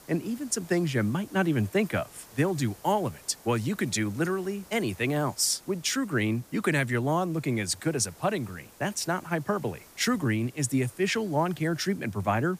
and even some things you might not even think of. They'll do all of it, while well, you can do literally anything else. With True Green, you can have your lawn looking as good as a putting green. That's not hyperbole. True green is the official lawn care treatment provider